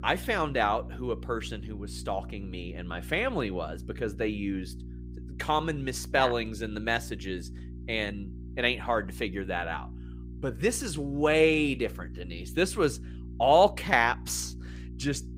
I found out who a person who was stalking me and my family was because they used common misspellings yeah. in the messages and it ain't hard to figure that out but this is way different denise this was all caps just